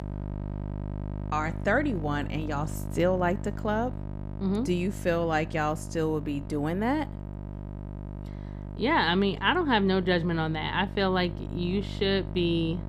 are thirty one and y'all still like the club, mm-hmm. do you feel like y'all still would be doing that? Yeah, I mean, I don't have no judgment on that. I feel like you should be